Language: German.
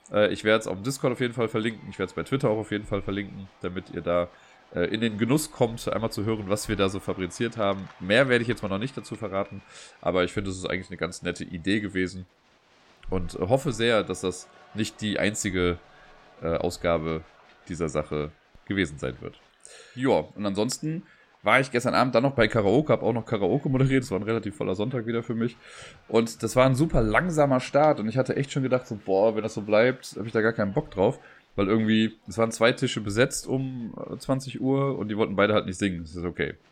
Ich werde es auf dem Discord auf jeden Fall verlinken. Ich werde es bei Twitter auch auf jeden Fall verlinken, damit ihr da in den Genuss kommt, einmal zu hören, was wir da so fabriziert haben. Mehr werde ich jetzt mal noch nicht dazu verraten, aber ich finde, es ist eigentlich eine ganz nette Idee gewesen und hoffe sehr, dass das nicht die einzige äh, Ausgabe dieser Sache gewesen sein wird. Ja, und ansonsten war ich gestern Abend dann noch bei Karaoke, habe auch noch Karaoke moderiert, es war ein relativ voller Sonntag wieder für mich. Und das war ein super langsamer Start, und ich hatte echt schon gedacht, so boah, wenn das so bleibt, habe ich da gar keinen Bock drauf. Weil irgendwie, es waren zwei Tische besetzt um 20 Uhr und die wollten beide halt nicht singen. Ich ist okay.